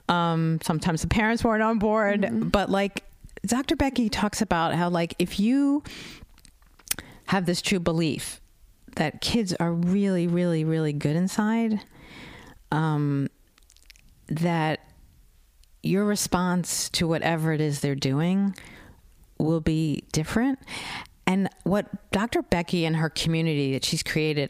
um sometimes the parents weren't on board, mm-hmm. but like dr. Becky talks about how like if you. Have this true belief that kids are really, really, really good inside, um, that your response to whatever it is they're doing will be different. And what Dr. Becky and her community that she's created,